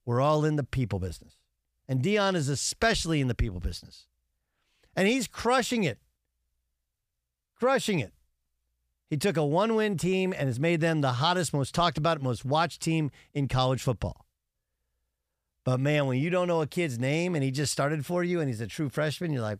We're all in the people business, and Dion is especially in the people business, and he's crushing it, crushing it. He took a one-win team and has made them the hottest, most talked about, most watched team in college football. But man, when you don't know a kid's name and he just started for you and he's a true freshman, you're